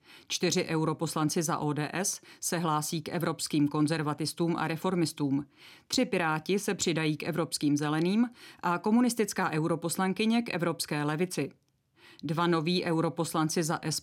Čtyři europoslanci za ODS se hlásí k evropským konzervatistům a reformistům, tři piráti se přidají k evropským zeleným a komunistická europoslankyně k evropské levici. Dva noví europoslanci za